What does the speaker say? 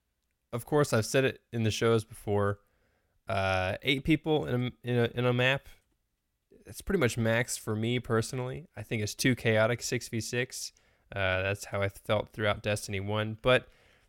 of course, I've said it in the shows before. Uh, eight people in a, in, a, in a map. It's pretty much max for me personally. I think it's too chaotic six v six. That's how I felt throughout Destiny One. But